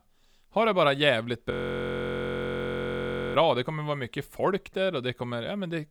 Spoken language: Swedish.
har det bara jävligt bra, det kommer vara mycket folk där och det kommer, ja men det